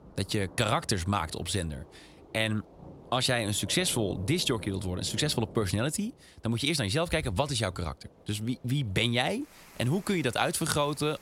dat je characters maakt op zender. En. Als jij een succesvol disc wilt worden, een succesvolle personality, dan moet je eerst naar jezelf kijken: wat is jouw karakter? Dus wie, wie ben jij en hoe kun je dat uitvergroten